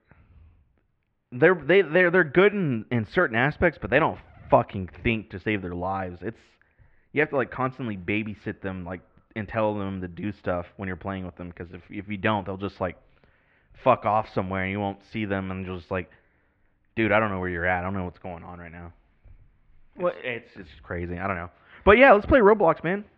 They're they they're they are good in, in certain aspects, but they don't fucking think to save their lives. It's you have to like constantly babysit them, like, and tell them to do stuff when you're playing with them. Because if if you don't, they'll just like fuck off somewhere, and you won't see them. And you'll just like, dude, I don't know where you're at. I don't know what's going on right now. it's well, it's, it's just crazy. I don't know. But yeah, let's play Roblox, man.